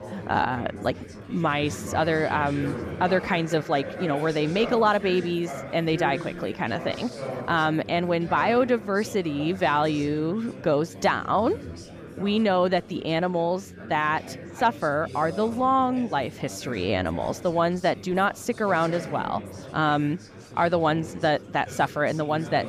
uh, like mice, other, um, other kinds of like, you know, where they make a lot of babies and they die quickly kind of thing. Um, and when biodiversity value goes down, we know that the animals that suffer are the long life history animals, the ones that do not stick around as well. Um, are the ones that that suffer. and the ones that